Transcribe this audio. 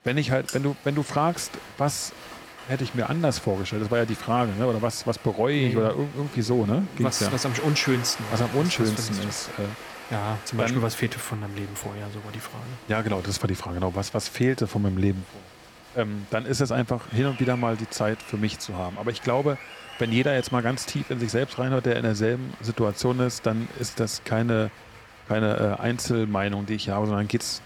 wenn ich halt, wenn du, wenn du fragst, was hätte ich mir anders vorgestellt, das war ja die Frage, ne? Oder was was bereue ich mhm. oder irgendwie so, ne? Ging's was ja. was am unschönsten? Was ja. am unschönsten was, was ist? Ja, zum Beispiel, dann, was fehlte von deinem Leben vorher, so war die Frage. Ja, genau, das war die Frage, genau. Was, was fehlte von meinem Leben vorher? Ähm, dann ist es einfach hin und wieder mal die Zeit für mich zu haben. Aber ich glaube, wenn jeder jetzt mal ganz tief in sich selbst reinhört, der in derselben Situation ist, dann ist das keine, keine äh, Einzelmeinung, die ich habe, sondern geht es